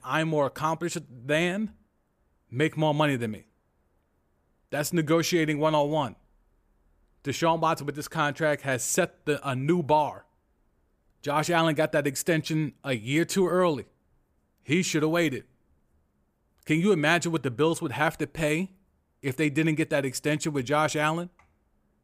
I'm more accomplished than Make more money than me. That's negotiating one on one. Deshaun Watson with this contract has set the, a new bar. Josh Allen got that extension a year too early. He should have waited. Can you imagine what the Bills would have to pay if they didn't get that extension with Josh Allen?